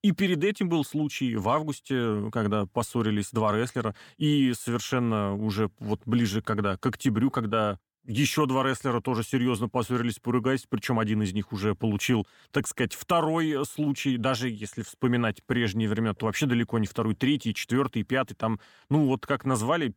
И перед этим был случай в августе, когда поссорились два рестлера, и совершенно уже вот ближе, когда к октябрю, когда еще два рестлера тоже серьезно поссорились, по причем один из них уже получил, так сказать, второй случай, даже если вспоминать прежние времена, то вообще далеко не второй, третий, четвертый, пятый, там, ну, вот как назвали